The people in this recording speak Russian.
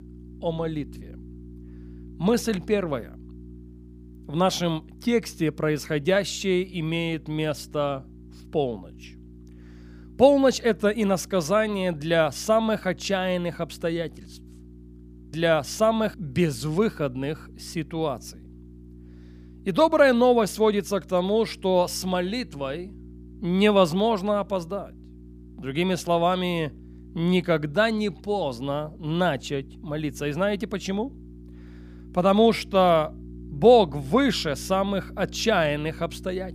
о молитве. Мысль первая. В нашем тексте происходящее имеет место в полночь. Полночь – это и иносказание для самых отчаянных обстоятельств, для самых безвыходных ситуаций. И добрая новость сводится к тому, что с молитвой невозможно опоздать. Другими словами, никогда не поздно начать молиться. И знаете почему? Потому что Бог выше самых отчаянных